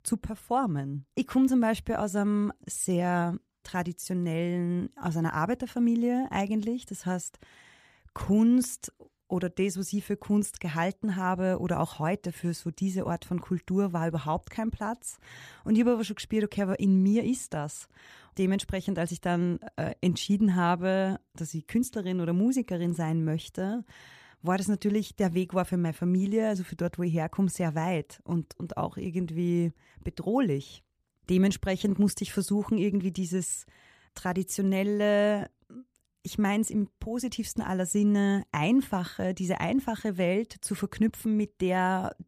zu performen. Ich komme zum Beispiel aus einem sehr traditionellen, aus einer Arbeiterfamilie eigentlich. Das heißt Kunst oder des, was ich für Kunst gehalten habe, oder auch heute für so diese Art von Kultur war überhaupt kein Platz. Und ich habe aber schon gespielt, okay, aber in mir ist das. Dementsprechend, als ich dann entschieden habe, dass ich Künstlerin oder Musikerin sein möchte, war das natürlich, der Weg war für meine Familie, also für dort, wo ich herkomme, sehr weit und, und auch irgendwie bedrohlich. Dementsprechend musste ich versuchen, irgendwie dieses traditionelle, ich meine es im positivsten aller Sinne, einfache diese einfache Welt zu verknüpfen mit der,